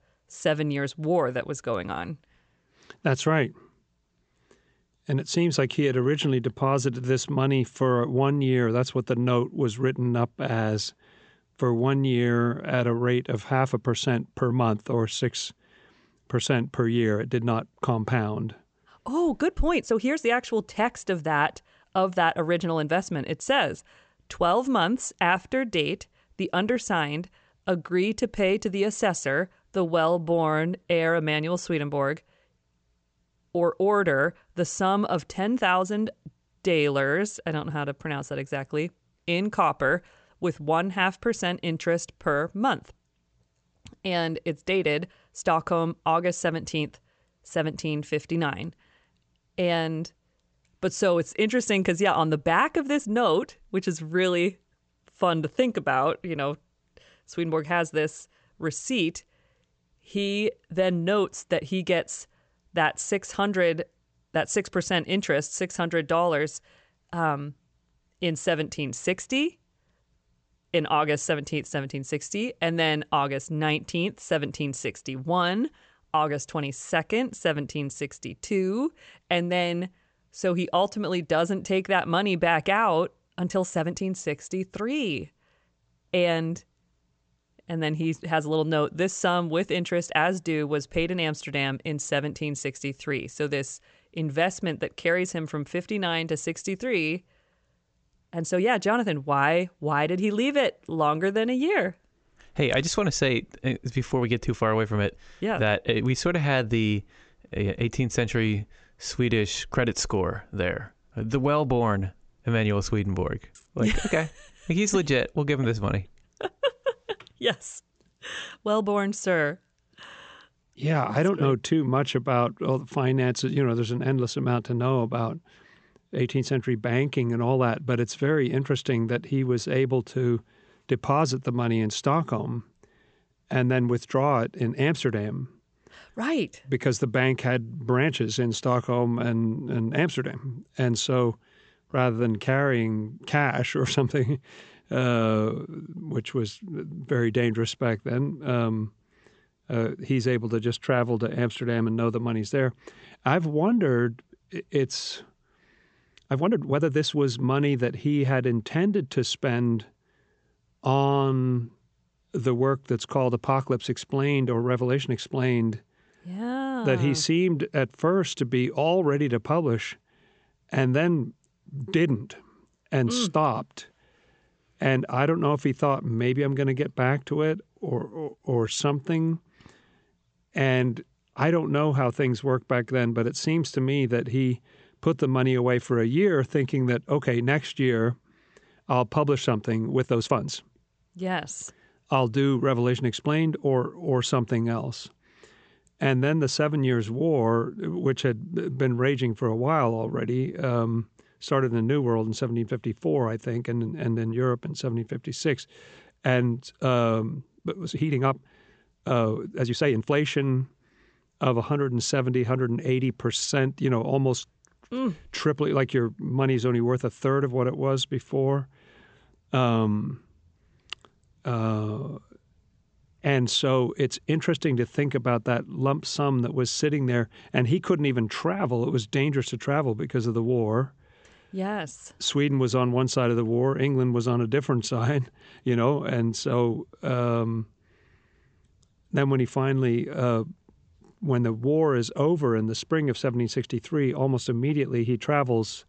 Seven Years' War that was going on. That's right. And it seems like he had originally deposited this money for one year. That's what the note was written up as for one year at a rate of half a percent per month or six percent per year it did not compound. oh good point so here's the actual text of that of that original investment it says twelve months after date the undersigned agree to pay to the assessor the well born heir emmanuel swedenborg or order the sum of ten thousand dalers i don't know how to pronounce that exactly in copper with one half percent interest per month and it's dated. Stockholm, August 17th, 1759. And, but so it's interesting because, yeah, on the back of this note, which is really fun to think about, you know, Swedenborg has this receipt, he then notes that he gets that 600, that 6% interest, $600 um, in 1760. In August 17th, 1760, and then August 19th, 1761, August 22nd, 1762, and then so he ultimately doesn't take that money back out until 1763, and and then he has a little note: this sum with interest as due was paid in Amsterdam in 1763. So this investment that carries him from 59 to 63. And so, yeah, Jonathan, why why did he leave it longer than a year? Hey, I just want to say before we get too far away from it, yeah. that we sort of had the 18th century Swedish credit score there. The well-born Emanuel Swedenborg, like, okay, like, he's legit. We'll give him this money. yes, well-born sir. Yeah, I don't know too much about all the finances. You know, there's an endless amount to know about. 18th century banking and all that, but it's very interesting that he was able to deposit the money in Stockholm and then withdraw it in Amsterdam. Right. Because the bank had branches in Stockholm and, and Amsterdam. And so rather than carrying cash or something, uh, which was very dangerous back then, um, uh, he's able to just travel to Amsterdam and know the money's there. I've wondered, it's I've wondered whether this was money that he had intended to spend on the work that's called Apocalypse Explained or Revelation Explained. Yeah. That he seemed at first to be all ready to publish and then didn't and mm. stopped. And I don't know if he thought maybe I'm going to get back to it or, or, or something. And I don't know how things worked back then, but it seems to me that he. Put the money away for a year, thinking that okay, next year I'll publish something with those funds. Yes, I'll do Revelation Explained or or something else, and then the Seven Years' War, which had been raging for a while already, um, started in the New World in 1754, I think, and and in Europe in 1756, and but um, was heating up, uh, as you say, inflation of 170 180%, you know, almost mm. triple like your money's only worth a third of what it was before. Um uh and so it's interesting to think about that lump sum that was sitting there and he couldn't even travel. It was dangerous to travel because of the war. Yes. Sweden was on one side of the war, England was on a different side, you know, and so um then when he finally uh when the war is over in the spring of 1763, almost immediately he travels